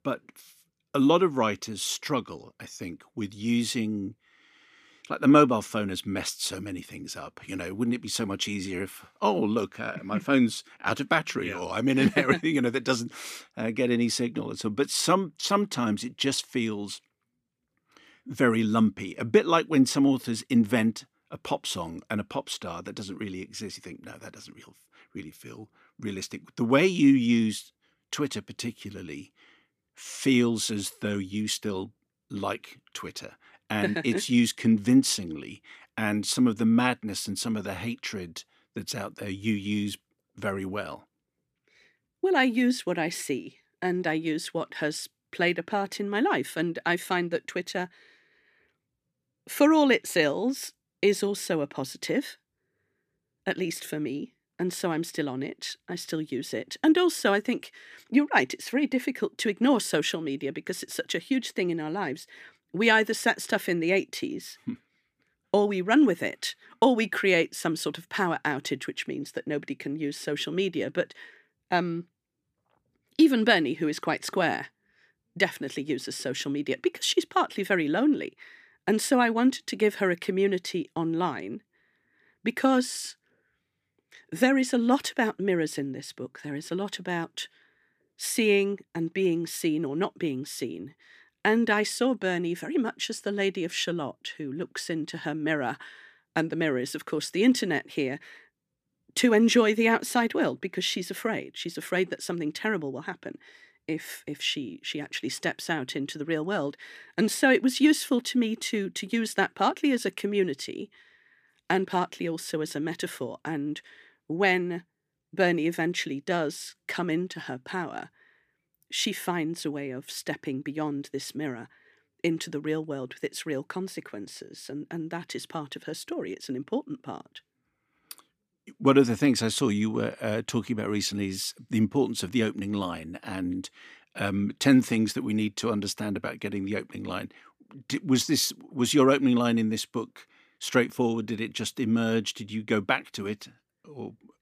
but. A lot of writers struggle, I think, with using, like the mobile phone has messed so many things up. You know, wouldn't it be so much easier if, oh, look, uh, my phone's out of battery yeah. or I'm in an area, you know, that doesn't uh, get any signal? So, but some, sometimes it just feels very lumpy. A bit like when some authors invent a pop song and a pop star that doesn't really exist. You think, no, that doesn't real, really feel realistic. The way you use Twitter, particularly, Feels as though you still like Twitter and it's used convincingly. And some of the madness and some of the hatred that's out there, you use very well. Well, I use what I see and I use what has played a part in my life. And I find that Twitter, for all its ills, is also a positive, at least for me. And so I'm still on it. I still use it. And also, I think you're right. It's very difficult to ignore social media because it's such a huge thing in our lives. We either set stuff in the 80s hmm. or we run with it or we create some sort of power outage, which means that nobody can use social media. But um, even Bernie, who is quite square, definitely uses social media because she's partly very lonely. And so I wanted to give her a community online because. There is a lot about mirrors in this book. There is a lot about seeing and being seen, or not being seen. And I saw Bernie very much as the Lady of Shalott, who looks into her mirror, and the mirror is, of course, the internet here, to enjoy the outside world because she's afraid. She's afraid that something terrible will happen if if she she actually steps out into the real world. And so it was useful to me to to use that partly as a community, and partly also as a metaphor and. When Bernie eventually does come into her power, she finds a way of stepping beyond this mirror into the real world with its real consequences. And, and that is part of her story. It's an important part. One of the things I saw you were uh, talking about recently is the importance of the opening line and um, 10 things that we need to understand about getting the opening line. Was, this, was your opening line in this book straightforward? Did it just emerge? Did you go back to it?